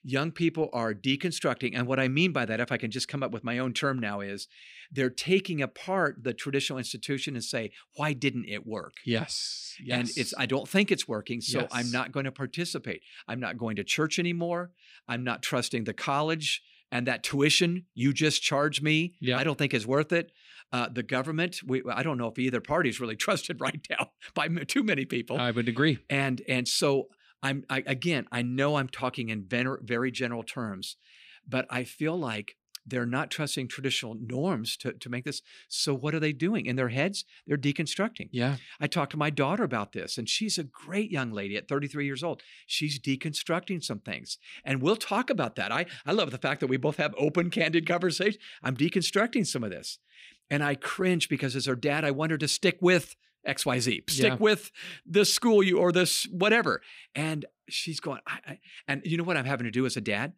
young people are deconstructing and what i mean by that if i can just come up with my own term now is they're taking apart the traditional institution and say why didn't it work yes, yes. and it's i don't think it's working so yes. i'm not going to participate i'm not going to church anymore i'm not trusting the college and that tuition you just charge me yeah. i don't think is worth it uh, the government we, i don't know if either party is really trusted right now by too many people i would agree and and so i'm I, again i know i'm talking in vener- very general terms but i feel like they're not trusting traditional norms to, to make this. So, what are they doing in their heads? They're deconstructing. Yeah. I talked to my daughter about this, and she's a great young lady at 33 years old. She's deconstructing some things. And we'll talk about that. I, I love the fact that we both have open, candid conversations. I'm deconstructing some of this. And I cringe because as her dad, I wanted to stick with XYZ, stick yeah. with this school you or this whatever. And she's going, I, I, and you know what I'm having to do as a dad?